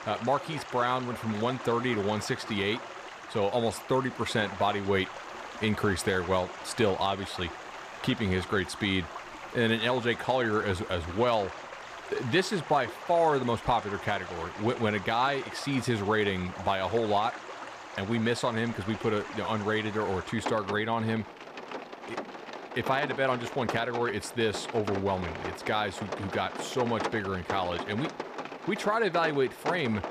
Uh, Marquise Brown went from 130 to 168, so almost 30% body weight increase there. Well, still, obviously, keeping his great speed. And then LJ Collier as, as well. This is by far the most popular category. When, when a guy exceeds his rating by a whole lot, and we miss on him because we put an you know, unrated or, or a two-star grade on him, it, if I had to bet on just one category, it's this overwhelmingly. It's guys who, who got so much bigger in college, and we— we try to evaluate frame,